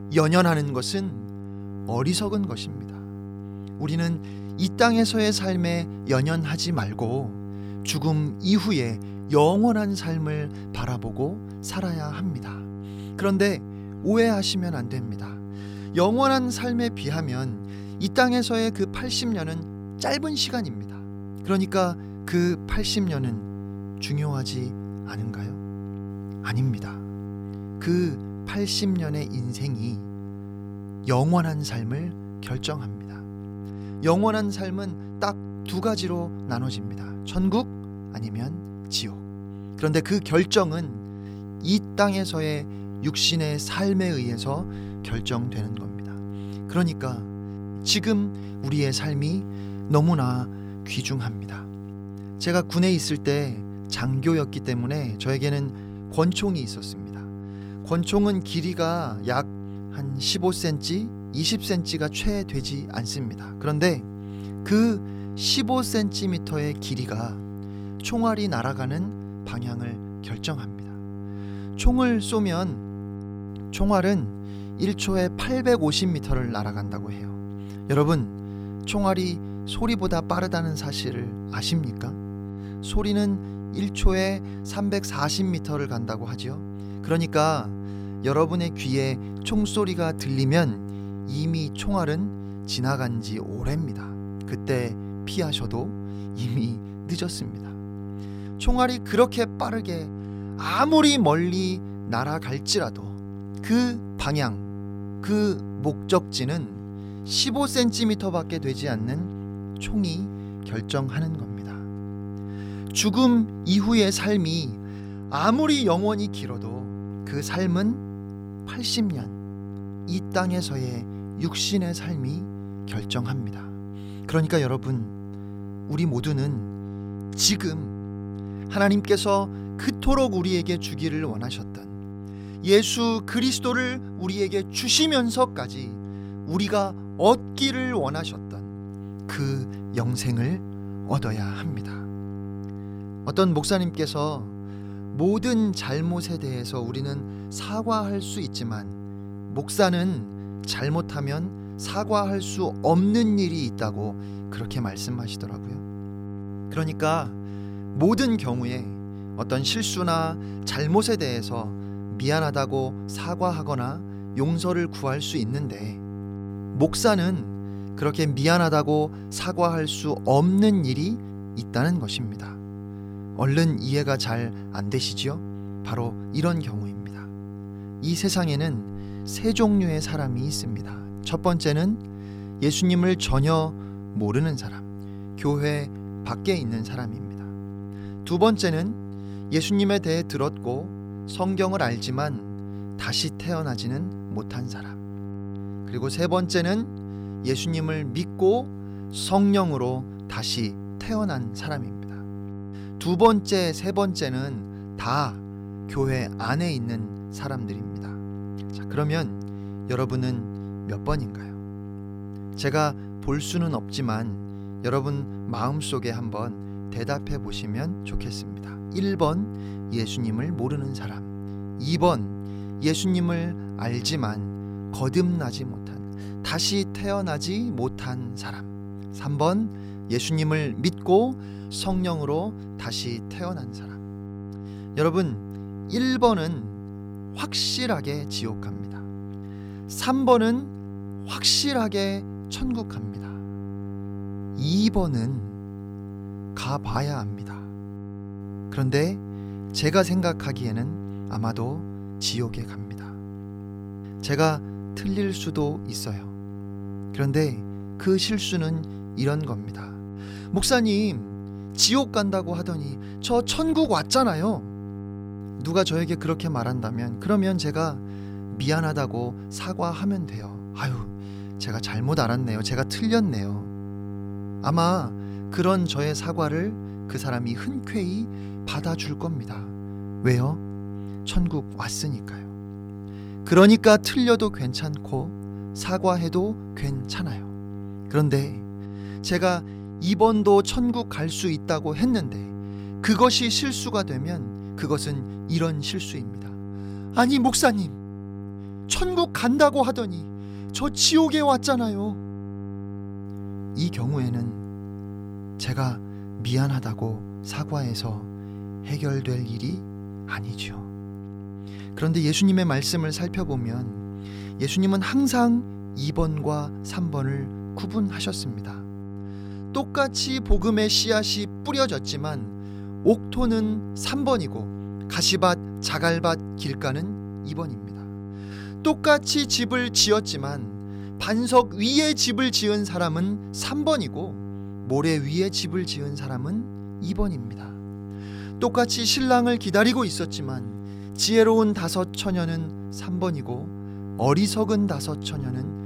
연연하는 것은 어리석은 것입니다. 우리는 이 땅에서의 삶에 연연하지 말고 죽음 이후에 영원한 삶을 바라보고 살아야 합니다. 그런데 오해하시면 안 됩니다. 영원한 삶에 비하면 이 땅에서의 그 80년은 짧은 시간입니다. 그러니까 그 80년은 중요하지 않은가요? 아닙니다. 그 80년의 인생이 영원한 삶을 결정합니다. 영원한 삶은 딱두 가지로 나눠집니다. 천국 아니면 지옥. 그런데 그 결정은 이 땅에서의 육신의 삶에 의해서 결정되는 겁니다. 그러니까 지금 우리의 삶이 너무나 귀중합니다. 제가 군에 있을 때 장교였기 때문에 저에게는 권총이 있었습니다. 권총은 길이가 약한 15cm, 20cm가 최 되지 않습니다. 그런데 그 15cm의 길이가 총알이 날아가는 방향을 결정합니다. 총을 쏘면 총알은 1초에 850m를 날아간다고 해요. 여러분, 총알이 소리보다 빠르다는 사실을 아십니까? 소리는 1초에 340m를 간다고 하지요. 그러니까 여러분의 귀에 총소리가 들리면 이미 총알은 지나간 지 오래입니다. 그때 피하셔도 이미 늦었습니다. 총알이 그렇게 빠르게 아무리 멀리 날아갈지라도 그 방향, 그 목적지는 15cm 밖에 되지 않는 총이 결정하는 겁니다. 죽음 이후의 삶이 아무리 영원히 길어도 그 삶은 80년 이 땅에서의 육신의 삶이 결정합니다. 그러니까 여러분, 우리 모두는 지금 하나님께서 그토록 우리에게 주기를 원하셨던 예수 그리스도를 우리에게 주시면서까지 우리가 얻기를 원하셨던 그 영생을 얻어야 합니다. 어떤 목사님께서 모든 잘못에 대해서 우리는 사과할 수 있지만, 목사는 잘못하면 사과할 수 없는 일이 있다고 그렇게 말씀하시더라고요. 그러니까, 모든 경우에 어떤 실수나 잘못에 대해서 미안하다고 사과하거나 용서를 구할 수 있는데, 목사는 그렇게 미안하다고 사과할 수 없는 일이 있다는 것입니다. 얼른 이해가 잘안 되시죠? 바로 이런 경우입니다. 이 세상에는 세 종류의 사람이 있습니다. 첫 번째는 예수님을 전혀 모르는 사람, 교회 밖에 있는 사람입니다. 두 번째는 예수님에 대해 들었고 성경을 알지만 다시 태어나지는 못한 사람. 그리고 세 번째는 예수님을 믿고 성령으로 다시 태어난 사람입니다. 두 번째, 세 번째는 다 교회 안에 있는 사람들입니다. 자, 그러면 여러분은 몇 번인가요? 제가 볼 수는 없지만 여러분 마음속에 한번 대답해 보시면 좋겠습니다. 1번, 예수님을 모르는 사람. 2번, 예수님을 알지만 거듭나지 못한, 다시 태어나지 못한 사람. 3번, 예수님을 믿고 성령으로 다시 태어난 사람. 여러분, 1번은 확실하게 지옥 갑니다. 3번은 확실하게 천국 갑니다. 2번은 가 봐야 합니다. 그런데 제가 생각하기에는 아마도 지옥에 갑니다. 제가 틀릴 수도 있어요. 그런데 그 실수는 이런 겁니다. 목사님, 지옥 간다고 하더니, 저 천국 왔잖아요. 누가 저에게 그렇게 말한다면, 그러면 제가 미안하다고 사과하면 돼요. 아유, 제가 잘못 알았네요. 제가 틀렸네요. 아마 그런 저의 사과를 그 사람이 흔쾌히 받아줄 겁니다. 왜요? 천국 왔으니까요. 그러니까 틀려도 괜찮고, 사과해도 괜찮아요. 그런데 제가 2번도 천국 갈수 있다고 했는데, 그것이 실수가 되면, 그것은 이런 실수입니다. 아니, 목사님! 천국 간다고 하더니, 저 지옥에 왔잖아요! 이 경우에는, 제가 미안하다고 사과해서 해결될 일이 아니죠. 그런데 예수님의 말씀을 살펴보면, 예수님은 항상 2번과 3번을 구분하셨습니다. 똑같이 복음의 씨앗이 뿌려졌지만, 옥토는 3번이고, 가시밭, 자갈밭, 길가는 2번입니다. 똑같이 집을 지었지만, 반석 위에 집을 지은 사람은 3번이고, 모래 위에 집을 지은 사람은 2번입니다. 똑같이 신랑을 기다리고 있었지만, 지혜로운 다섯 처녀는 3번이고, 어리석은 다섯 처녀는